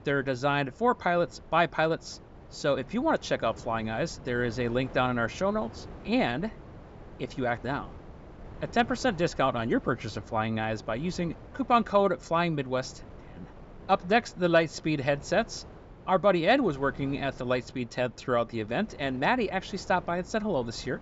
they're designed for pilots by pilots so if you want to check out flying eyes there is a link down in our show notes and if you act now a 10% discount on your purchase of flying eyes by using coupon code flying midwest 10 up next the lightspeed headsets our buddy ed was working at the lightspeed ted throughout the event and maddie actually stopped by and said hello this year